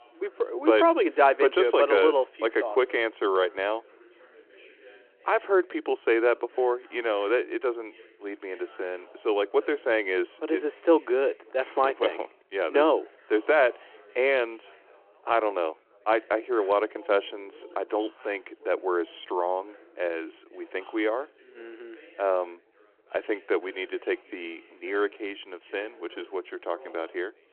we pr- we but, probably can dive but into, just like it, but a, a little few like thoughts. a quick answer right now. I've heard people say that before. You know that it doesn't lead me into sin. So like what they're saying is, but is, is it still good? That's my well, thing. Yeah, there's, no, there's that, and I don't know. I, I hear a lot of confessions. I don't think that we're as strong as we think we are. Mm-hmm. Um, I think that we need to take the near occasion of sin, which is what you're talking about here,